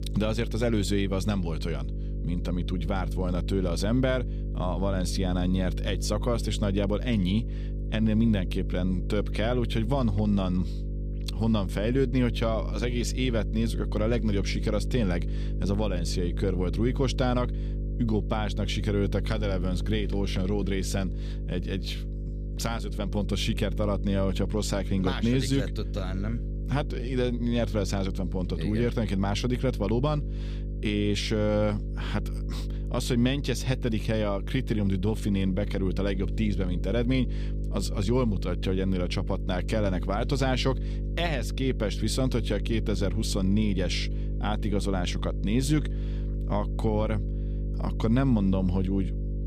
de azért az előző év az nem volt olyan, mint amit úgy várt volna tőle az ember. A Valenciánál nyert egy szakaszt, és nagyjából ennyi. Ennél mindenképpen több kell, úgyhogy van honnan honnan fejlődni, hogyha az egész évet nézzük, akkor a legnagyobb siker az tényleg ez a valenciai kör volt Rui Kostának, Hugo Pásnak sikerült a Cadelevens Great Ocean Road egy, egy 150 pontos sikert aratnia, hogyha a Pro nézzük. Lett, nem? Hát ide nyert 150 pontot, Igen. úgy értem, egy második lett valóban, és hát az, hogy Mentjes hetedik helye a Criterium du Dauphinén bekerült a legjobb tízbe, mint eredmény, az, az jól mutatja, hogy ennél a csapatnál kellenek változások. Ehhez képest viszont, hogyha a 2024-es átigazolásokat nézzük, akkor, akkor nem mondom, hogy úgy